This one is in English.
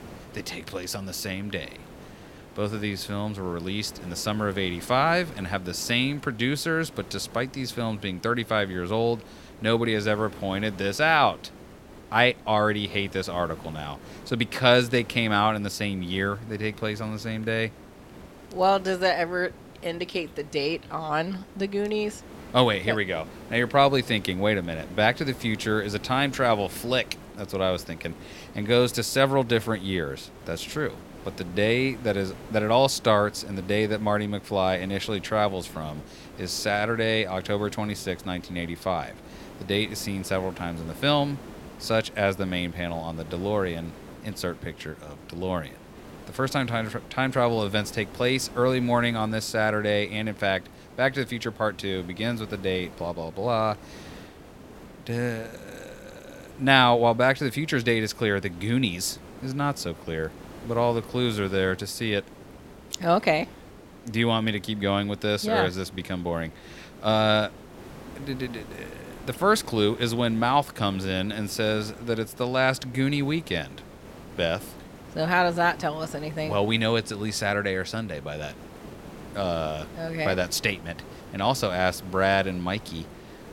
They take place on the same day. Both of these films were released in the summer of 85 and have the same producers, but despite these films being 35 years old, nobody has ever pointed this out. I already hate this article now. So, because they came out in the same year, they take place on the same day? Well, does that ever indicate the date on The Goonies? Oh, wait, here yep. we go. Now you're probably thinking, wait a minute. Back to the Future is a time travel flick. That's what I was thinking, and goes to several different years. That's true. But the day that, is, that it all starts and the day that Marty McFly initially travels from is Saturday, October 26, 1985. The date is seen several times in the film, such as the main panel on the DeLorean. Insert picture of DeLorean. The first time time, tra- time travel events take place early morning on this Saturday, and in fact, Back to the Future Part 2 begins with the date, blah, blah, blah. Duh. Now, while Back to the Future's date is clear, the Goonies' is not so clear. But all the clues are there to see it. Okay. Do you want me to keep going with this, yeah. or has this become boring? The first clue is when Mouth comes in and says that it's the last Goonie weekend, Beth. So how does that tell us anything? Well, we know it's at least Saturday or Sunday by that. Okay. By that statement, and also ask Brad and Mikey,